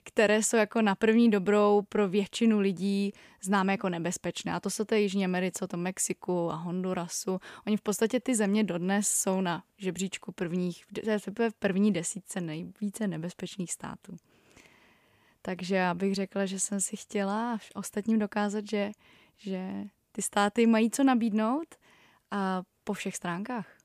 které jsou jako na první dobrou pro většinu lidí známé jako nebezpečné. A to jsou to Jižní Americe, to Mexiku a Hondurasu. Oni v podstatě ty země dodnes jsou na žebříčku prvních, v první desítce nejvíce nebezpečných států. Takže abych bych řekla, že jsem si chtěla ostatním dokázat, že, že ty státy mají co nabídnout a po všech stránkách.